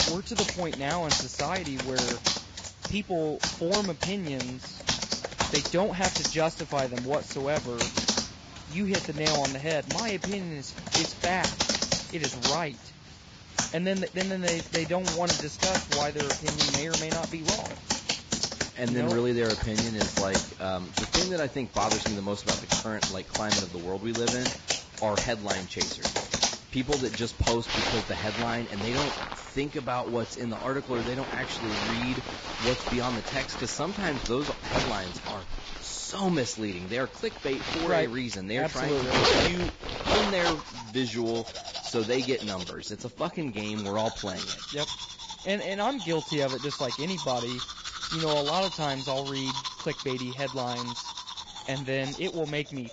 we're to the point now in society where people form opinions they don't have to justify them whatsoever. You hit the nail on the head. My opinion is is fact. It is right. And then then, then they, they don't want to discuss why their opinion may or may not be wrong. And you then, know? really, their opinion is like um, the thing that I think bothers me the most about the current like climate of the world we live in are headline chasers. People that just post because the headline and they don't think about what's in the article or they don't actually read what's beyond the text because sometimes those headlines are so misleading. They are clickbait for right. a reason. They are Absolutely. trying to get you in their visual. So they get numbers. It's a fucking game we're all playing it. Yep, and and I'm guilty of it just like anybody. You know, a lot of times I'll read clickbaity headlines, and then it will make me